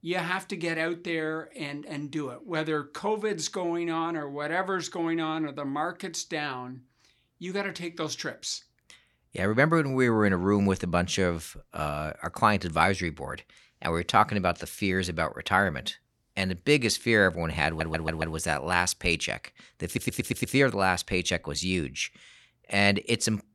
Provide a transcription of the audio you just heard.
You have to get out there and, and do it. Whether COVID's going on or whatever's going on, or the market's down, you gotta take those trips. Yeah, I remember when we were in a room with a bunch of uh, our client advisory board, and we were talking about the fears about retirement. And the biggest fear everyone had was that last paycheck. The fear of the last paycheck was huge. And it's